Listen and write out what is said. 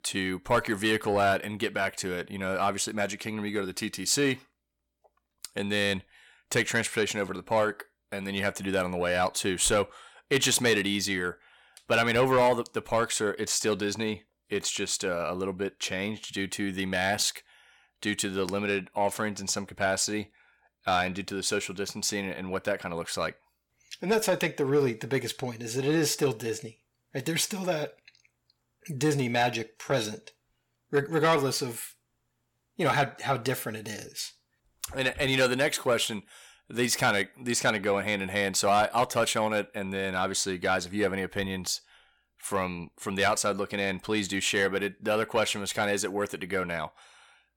to park your vehicle at and get back to it you know obviously at magic kingdom you go to the ttc and then take transportation over to the park and then you have to do that on the way out too so it just made it easier but i mean overall the, the parks are it's still disney it's just a, a little bit changed due to the mask due to the limited offerings in some capacity uh, and due to the social distancing and, and what that kind of looks like and that's, I think, the really the biggest point is that it is still Disney, right? There's still that Disney magic present, regardless of, you know, how how different it is. And and you know, the next question, these kind of these kind of go hand in hand. So I will touch on it, and then obviously, guys, if you have any opinions from from the outside looking in, please do share. But it, the other question was kind of, is it worth it to go now?